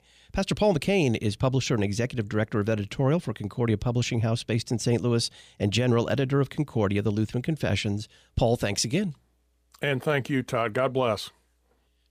Pastor Paul McCain is publisher and executive director of editorial for Concordia Publishing House based in St. Louis and general editor of Concordia the Lutheran Confessions. Paul, thanks again. And thank you, Todd. God bless.